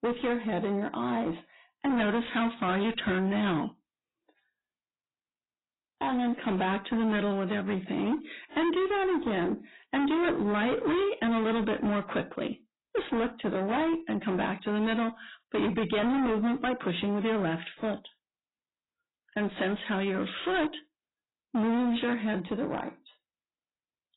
with your head and your eyes, and notice how far you turn now. And then come back to the middle with everything, and do that again, and do it lightly and a little bit more quickly. Just look to the right and come back to the middle, but you begin the movement by pushing with your left foot and sense how your foot moves your head to the right